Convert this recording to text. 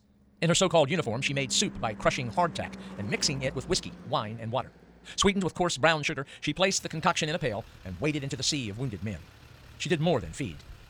In her so called uniform, she made soup by crushing hardtack and mixing it with whiskey, wine, and water. Sweetened with coarse brown sugar, she placed the concoction in a pail and waded into the sea of wounded men. She did more than feed.